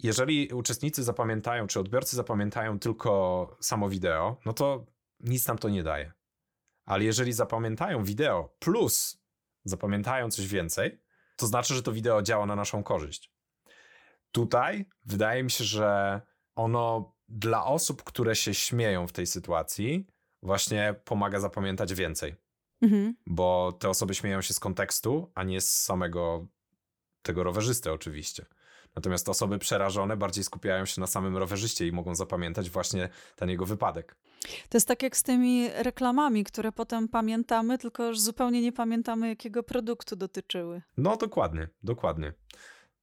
Jeżeli uczestnicy zapamiętają, czy odbiorcy zapamiętają tylko samo wideo, no to nic nam to nie daje. Ale jeżeli zapamiętają wideo plus zapamiętają coś więcej, to znaczy, że to wideo działa na naszą korzyść. Tutaj wydaje mi się, że ono dla osób, które się śmieją w tej sytuacji, właśnie pomaga zapamiętać więcej, mhm. bo te osoby śmieją się z kontekstu, a nie z samego tego rowerzysty, oczywiście. Natomiast osoby przerażone bardziej skupiają się na samym rowerzyście i mogą zapamiętać właśnie ten jego wypadek. To jest tak jak z tymi reklamami, które potem pamiętamy, tylko już zupełnie nie pamiętamy, jakiego produktu dotyczyły. No, dokładnie, dokładnie.